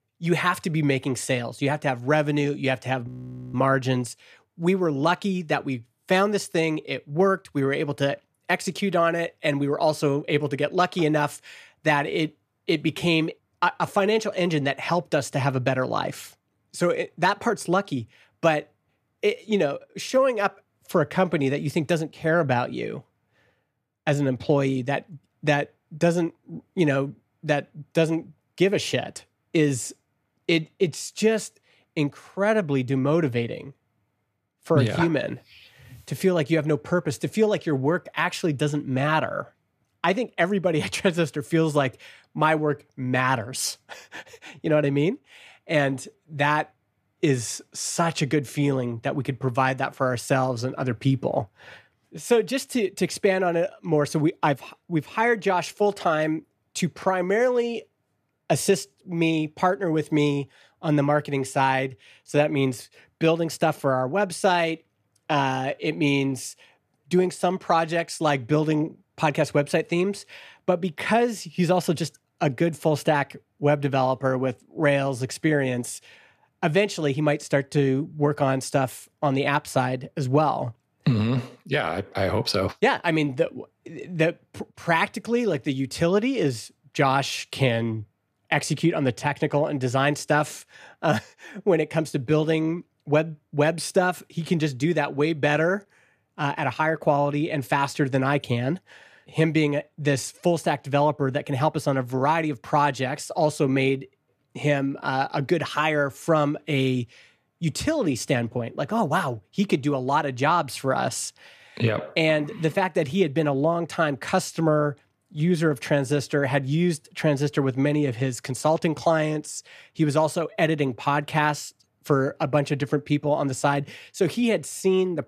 you have to be making sales you have to have revenue you have to have margins we were lucky that we found this thing it worked we were able to execute on it and we were also able to get lucky enough that it it became a financial engine that helped us to have a better life so it, that part's lucky but it, you know showing up for a company that you think doesn't care about you as an employee that that doesn't you know that doesn't give a shit is it it's just incredibly demotivating for a yeah. human to feel like you have no purpose to feel like your work actually doesn't matter i think everybody at Transistor feels like my work matters you know what i mean and that is such a good feeling that we could provide that for ourselves and other people. So, just to, to expand on it more, so we've we've hired Josh full time to primarily assist me, partner with me on the marketing side. So that means building stuff for our website. Uh, it means doing some projects like building podcast website themes. But because he's also just a good full stack web developer with Rails experience eventually he might start to work on stuff on the app side as well mm-hmm. yeah I, I hope so yeah i mean the, the pr- practically like the utility is josh can execute on the technical and design stuff uh, when it comes to building web web stuff he can just do that way better uh, at a higher quality and faster than i can him being a, this full stack developer that can help us on a variety of projects also made him uh, a good hire from a utility standpoint, like, oh wow, he could do a lot of jobs for us. Yeah. And the fact that he had been a longtime customer user of Transistor, had used Transistor with many of his consulting clients. He was also editing podcasts for a bunch of different people on the side. So he had seen the